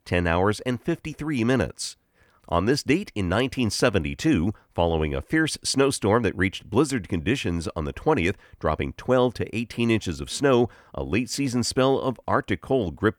10 hours and 53 minutes on this date in 1972 following a fierce snowstorm that reached blizzard conditions on the 20th dropping 12 to 18 inches of snow a late season spell of arctic cold